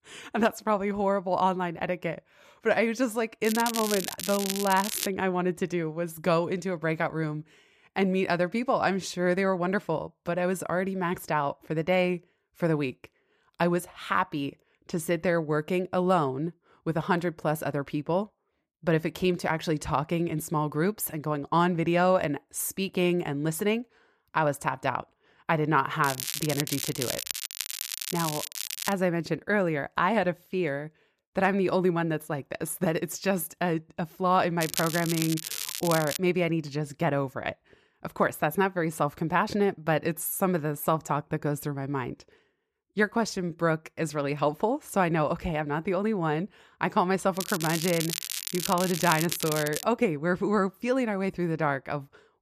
And that's probably horrible online etiquette. But I was just like, in that moment, the last thing I wanted to do was go into a breakout room and meet other people. I'm sure they were wonderful, but I was already maxed out for the day, for the week. I was happy to sit there working alone with 100 plus other people. But if it came to actually talking in small groups and going on video and speaking and listening, I was tapped out. I did not have the energy to do it. Now, as I mentioned earlier, I had a fear that I'm the only one that's like this, that it's just a, a flaw in my programming, or maybe I need to just get over it. Of course, that's not very self compassionate, but it's some of the self talk that goes through my mind. Your question, Brooke, is really helpful. So I know, okay, I'm not the only one. I call myself a curmudgeon. You call it a dinosaur. Okay, we're, we're feeling our way through the dark of